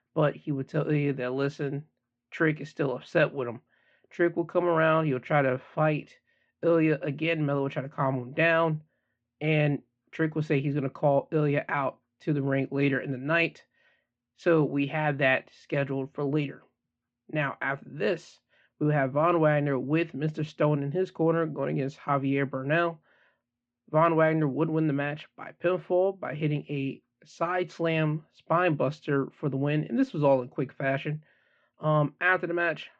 but he would tell Ilya that listen, Trick is still upset with him. Trick will come around, he'll try to fight Ilya again. Melo will try to calm him down, and Trick will say he's going to call Ilya out to the ring later in the night. So we have that scheduled for later. Now, after this, we have Von Wagner with Mr. Stone in his corner going against Javier Burnell. Von Wagner would win the match by pinfall by hitting a side slam spine buster for the win, and this was all in quick fashion. Um, after the match,